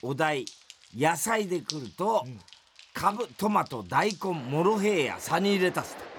お題「野菜」でくると「カ、う、ブ、ん、トマト大根モロヘイヤサニーレタスと」